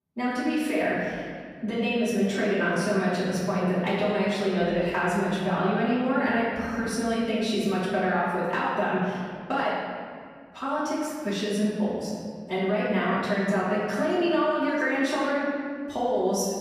Now, to be fair, the name has been traded on so much at this point that I don't actually know that it has much value anymore. And I personally think she's much better off without them. But Politics pushes and pulls. And right now it turns out that claiming all of your grandchildren pulls